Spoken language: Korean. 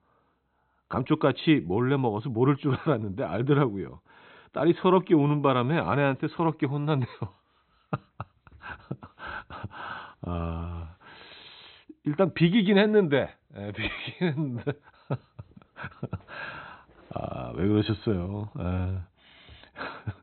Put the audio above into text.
감쪽같이 몰래 먹어서 모를 줄 알았는데 알더라고요. 딸이 서럽게 우는 바람에 아내한테 서럽게 혼났네요. 아... 일단, 비기긴 했는데, 비기긴 는데 아, 왜 그러셨어요? 에.